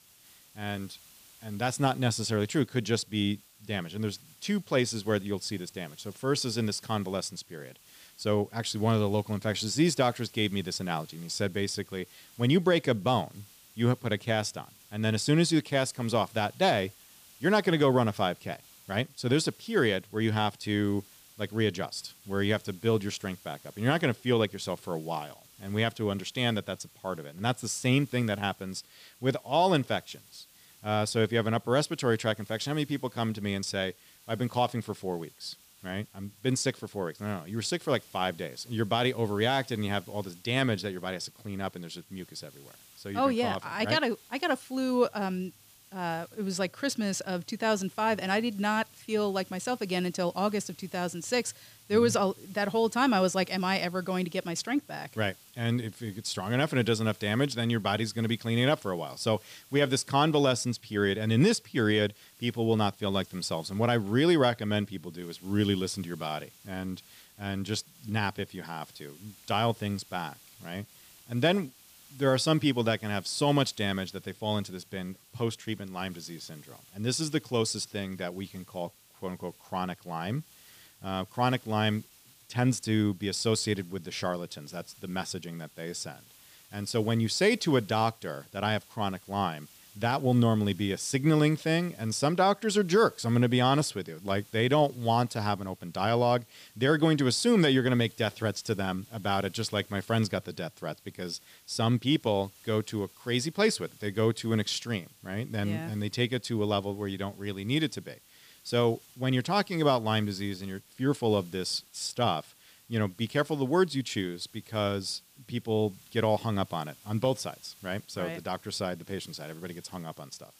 and. And that's not necessarily true. It could just be damage. And there's two places where you'll see this damage. So, first is in this convalescence period. So, actually, one of the local infections, disease doctors gave me this analogy. And he said basically, when you break a bone, you have put a cast on. And then, as soon as the cast comes off that day, you're not going to go run a 5K, right? So, there's a period where you have to like readjust, where you have to build your strength back up. And you're not going to feel like yourself for a while. And we have to understand that that's a part of it. And that's the same thing that happens with all infections. Uh, so if you have an upper respiratory tract infection how many people come to me and say i've been coughing for four weeks right i've been sick for four weeks no no, no. you were sick for like five days and your body overreacted and you have all this damage that your body has to clean up and there's just mucus everywhere so you oh been yeah coughing, I, right? got a, I got a flu um uh, it was like Christmas of two thousand five, and I did not feel like myself again until August of two thousand six. There mm-hmm. was a that whole time. I was like, "Am I ever going to get my strength back?" Right, and if it's it strong enough and it does enough damage, then your body's going to be cleaning it up for a while. So we have this convalescence period, and in this period, people will not feel like themselves. And what I really recommend people do is really listen to your body and and just nap if you have to, dial things back, right, and then. There are some people that can have so much damage that they fall into this bin post treatment Lyme disease syndrome. And this is the closest thing that we can call quote unquote chronic Lyme. Uh, chronic Lyme tends to be associated with the charlatans, that's the messaging that they send. And so when you say to a doctor that I have chronic Lyme, that will normally be a signaling thing and some doctors are jerks, I'm going to be honest with you. Like they don't want to have an open dialogue. They're going to assume that you're going to make death threats to them about it just like my friends got the death threats because some people go to a crazy place with it. They go to an extreme, right? Then and, yeah. and they take it to a level where you don't really need it to be. So when you're talking about Lyme disease and you're fearful of this stuff, you know, be careful of the words you choose because people get all hung up on it on both sides, right? So right. the doctor side, the patient side, everybody gets hung up on stuff.